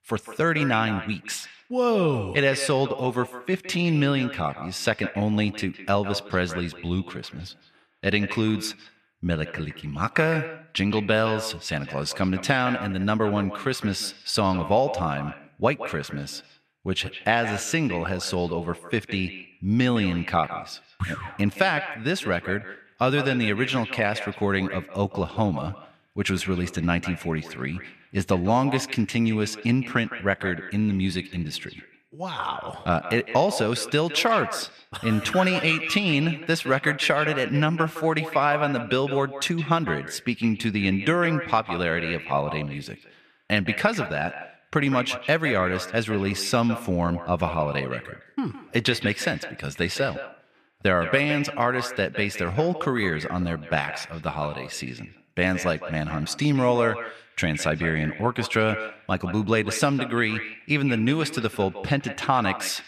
for 39 weeks whoa it has sold over 15 million copies second only to elvis presley's blue christmas it includes Mele Kalikimaka, jingle bells santa claus is coming to town and the number one christmas song of all time white christmas which as a single has sold over 50 million copies Whew. in fact this record other than the original cast recording of oklahoma which was released in 1943 is the longest continuous in print record in the music industry wow uh, it also still charts in 2018 this record charted at number 45 on the billboard 200 speaking to the enduring popularity of holiday music and because of that pretty much every artist has released some form of a holiday record hmm. it just makes sense because they sell there are bands, artists that base their whole careers on their backs of the holiday season. Bands like Mannheim Steamroller, Trans Siberian Orchestra, Michael Bublé to some degree, even the newest to the full Pentatonics